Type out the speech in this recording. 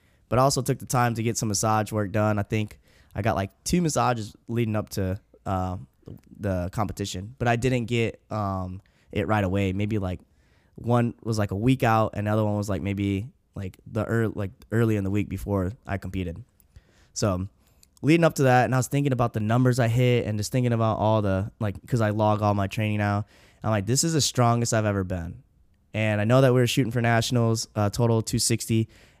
But I also took the time to get some massage work done. I think I got like two massages leading up to uh, the competition, but I didn't get um, it right away. Maybe like one was like a week out, and another one was like maybe like the er- like early in the week before I competed. So leading up to that, and I was thinking about the numbers I hit, and just thinking about all the like because I log all my training now. I'm like, this is the strongest I've ever been. And I know that we are shooting for nationals, uh, total 260.